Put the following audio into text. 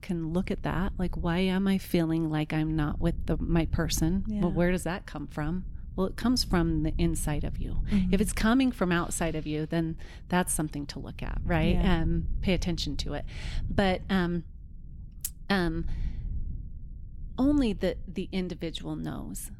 can look at that. Like, why am I feeling like I'm not with the my person? Yeah. Well, where does that come from? well it comes from the inside of you mm-hmm. if it's coming from outside of you then that's something to look at right and yeah. um, pay attention to it but um, um only the the individual knows